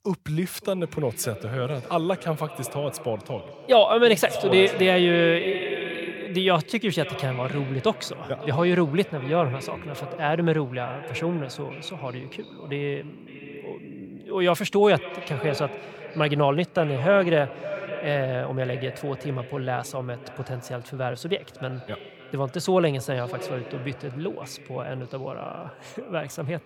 upplyftande på något sätt att höra att alla kan faktiskt ta ett spadtag. Ja, men det exakt. Det, det är ju... Jag tycker ju att det kan vara roligt också. Vi ja. har ju roligt när vi gör de här sakerna, för att är du med roliga personer så, så har du ju kul. Och det, och, och jag förstår ju att det kanske är så att marginalnyttan är högre eh, om jag lägger två timmar på att läsa om ett potentiellt förvärvsobjekt. Men, ja. Det var inte så länge sedan jag faktiskt var ute och bytte ett lås på en av våra